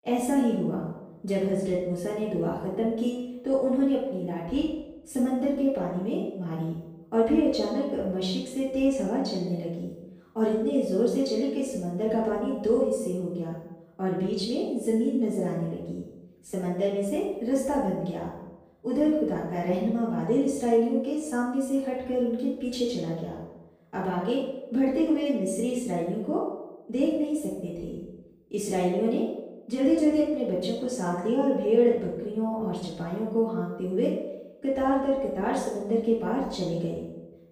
ایسا ہی ہوا جب حضرت موسیٰ نے دعا ختم کی تو انہوں نے اپنی لاٹھی سمندر کے پانی میں ماری اور پھر اچانک مشرق سے تیز ہوا چلنے لگی اور اتنے زور سے چلے کہ سمندر کا پانی دو حصے ہو گیا اور بیچ میں زمین نظر آنے لگی سمندر میں سے رستہ بن گیا ادھر خدا کا رہنما بادل اسرائیلیوں کے سامنے سے ہٹ کر ان کے پیچھے چلا گیا اب آگے بڑھتے ہوئے مصری اسرائیلیوں کو دیکھ نہیں سکتے تھے اسرائیلیوں نے جلدی جلدی اپنے بچوں کو ساتھ لیا اور بھیڑ بکریوں اور چپائیوں کو ہانکتے ہوئے کتار در قطار سمندر کے پار چلے گئے